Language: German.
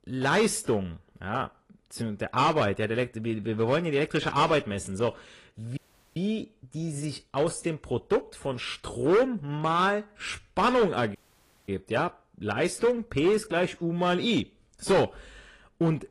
Leistung, ja, der Arbeit, der, der, wir wollen ja die elektrische Arbeit messen, so, wie die sich aus dem Produkt von Strom mal Spannung ergibt, ja, Leistung, P ist gleich U mal I. So, und